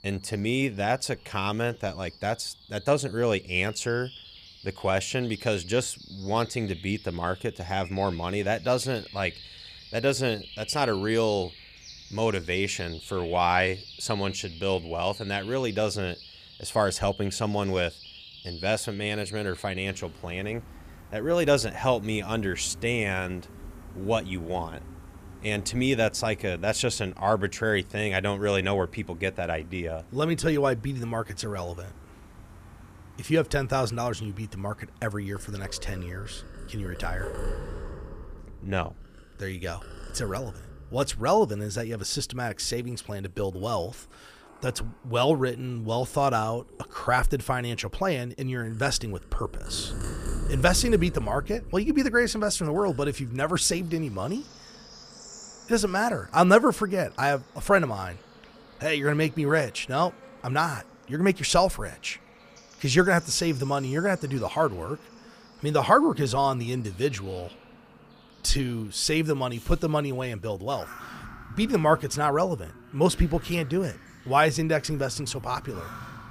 and to me, that's a comment that, like, that's that doesn't really answer the question because just wanting to beat the market to have more money, that doesn't, like, that doesn't that's not a real motivation for why someone should build wealth and that really doesn't as far as helping someone with investment management or financial planning that really doesn't help me understand what you want. And to me that's like a that's just an arbitrary thing. I don't really know where people get that idea. Let me tell you why beating the market's irrelevant. If you have $10,000 and you beat the market every year for the next 10 years, can you retire? No. There you go. It's irrelevant. What's relevant is that you have a systematic savings plan to build wealth that's well written, well thought out, a crafted financial plan, and you're investing with purpose. Investing to beat the market? Well, you could be the greatest investor in the world, but if you've never saved any money, it doesn't matter. I'll never forget. I have a friend of mine. Hey, you're going to make me rich. No, I'm not. You're going to make yourself rich because you're going to have to save the money. You're going to have to do the hard work. I mean, the hard work is on the individual. To save the money, put the money away, and build wealth. Beating the market's not relevant. Most people can't do it. Why is index investing so popular?